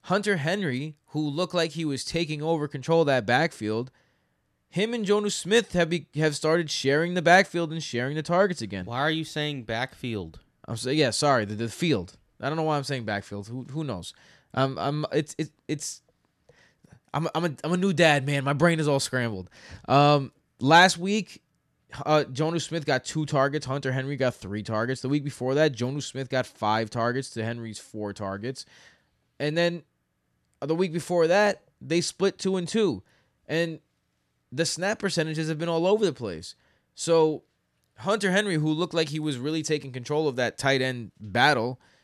Hunter Henry, who looked like he was taking over control of that backfield, him and Jonu Smith have be, have started sharing the backfield and sharing the targets again. Why are you saying backfield? I'm say yeah, sorry. The, the field. I don't know why I'm saying backfield. Who who knows? Um i it's it's, it's I'm a I'm a new dad, man. My brain is all scrambled. Um, last week, uh, Jonah Smith got two targets. Hunter Henry got three targets. The week before that, Jonah Smith got five targets to Henry's four targets. And then the week before that, they split two and two. And the snap percentages have been all over the place. So Hunter Henry, who looked like he was really taking control of that tight end battle,